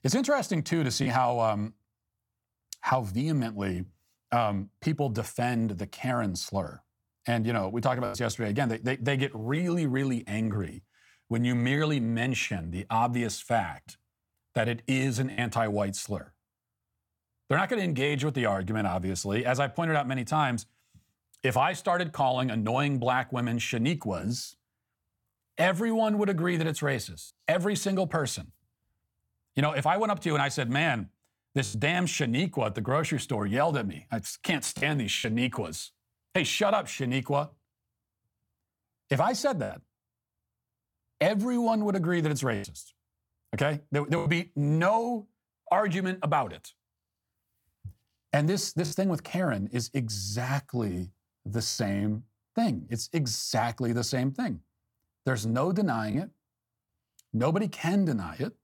It's interesting, too, to see how, um, how vehemently um, people defend the Karen slur. And, you know, we talked about this yesterday again. They, they, they get really, really angry when you merely mention the obvious fact that it is an anti white slur. They're not going to engage with the argument, obviously. As I pointed out many times, if I started calling annoying black women Shaniquas, everyone would agree that it's racist. Every single person. You know, if I went up to you and I said, "Man, this damn Shaniqua at the grocery store yelled at me. I can't stand these Shaniquas." Hey, shut up, Shaniqua. If I said that, everyone would agree that it's racist. Okay, there, there would be no argument about it. And this this thing with Karen is exactly. The same thing. It's exactly the same thing. There's no denying it. Nobody can deny it.